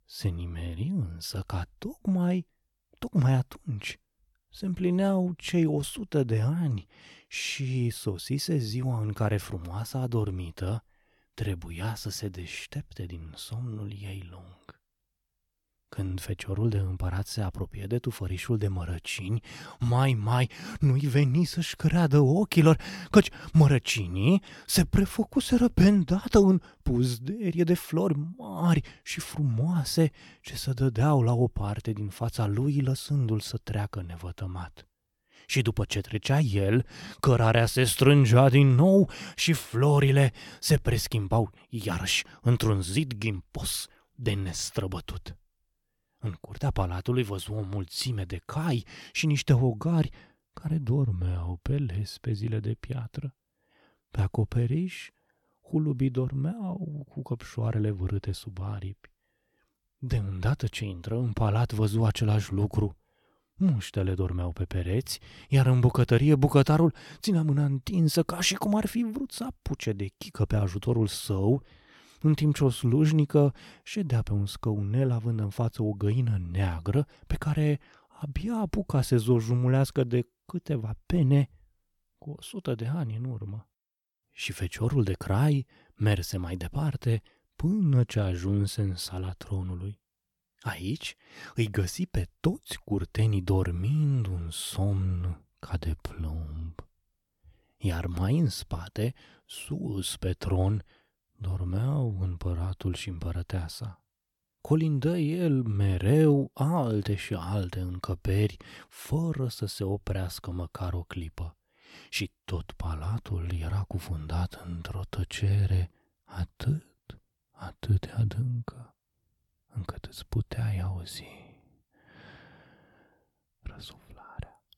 Se nimeri însă ca tocmai, tocmai atunci, se împlineau cei o sută de ani și sosise ziua în care frumoasa adormită trebuia să se deștepte din somnul ei lung. Când feciorul de împărat se apropie de tufărișul de mărăcini, mai, mai, nu-i veni să-și creadă ochilor, căci mărăcinii se prefocuseră pe îndată în puzderie de flori mari și frumoase ce se dădeau la o parte din fața lui, lăsându-l să treacă nevătămat. Și după ce trecea el, cărarea se strângea din nou și florile se preschimbau iarăși într-un zid ghimpos de nestrăbătut. În curtea palatului văzu o mulțime de cai și niște hogari care dormeau pe les pe zile de piatră. Pe acoperiș, hulubii dormeau cu căpșoarele vârâte sub aripi. De îndată ce intră, în palat văzu același lucru. Muștele dormeau pe pereți, iar în bucătărie bucătarul ținea mâna întinsă ca și cum ar fi vrut să apuce de chică pe ajutorul său în timp ce o slujnică ședea pe un scăunel având în față o găină neagră pe care abia apuca să o jumulească de câteva pene cu o sută de ani în urmă. Și feciorul de crai merse mai departe până ce ajunse în sala tronului. Aici îi găsi pe toți curtenii dormind un somn ca de plumb. Iar mai în spate, sus pe tron, Dormeau împăratul și împărăteasa. Colindă el mereu alte și alte încăperi, fără să se oprească măcar o clipă. Și tot palatul era cufundat într-o tăcere atât, atât de adâncă, încât îți puteai auzi Răsuflarea.